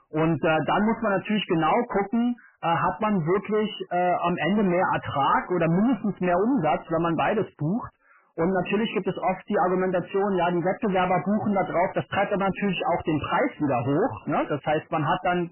Und äh, dann muss man natürlich genau gucken, äh, hat man wirklich äh, am Ende mehr Ertrag oder mindestens mehr Umsatz, wenn man beides bucht. Und natürlich gibt es oft die Argumentation, ja, die Wettbewerber buchen da drauf, das treibt aber natürlich auch den Preis wieder hoch. Ne? Das heißt, man hat dann